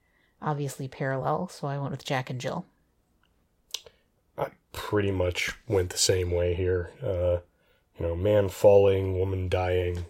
obviously parallel. So I went with Jack and Jill. I pretty much went the same way here. Uh, you know, man falling, woman dying.